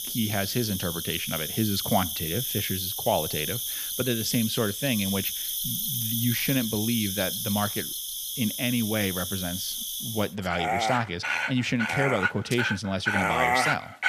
he has his interpretation of it his is quantitative fisher's is qualitative but they're the same sort of thing in which y- you shouldn't believe that the market in any way represents what the value of your stock is and you shouldn't care about the quotations unless you're going to buy or sell